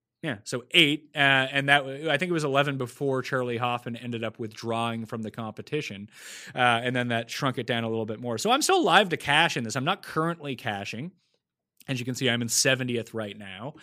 yeah so eight uh, and that i think it was 11 before charlie hoffman ended up withdrawing from the competition uh, and then that shrunk it down a little bit more so i'm still live to cash in this i'm not currently cashing as you can see i'm in 70th right now